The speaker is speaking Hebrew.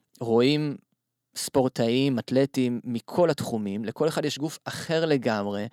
רואים ספורטאים, אתלטים, מכל התחומים, לכל אחד יש גוף אחר לגמרי,